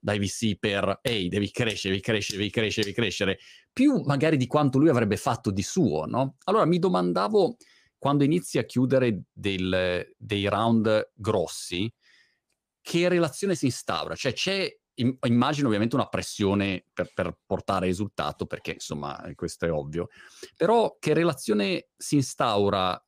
dai VC per ehi, devi crescere, devi crescere, devi crescere, devi crescere. più magari di quanto lui avrebbe fatto di suo, no? Allora mi domandavo quando inizia a chiudere del dei round grossi che relazione si instaura? Cioè c'è Immagino ovviamente una pressione per, per portare risultato perché insomma questo è ovvio, però che relazione si instaura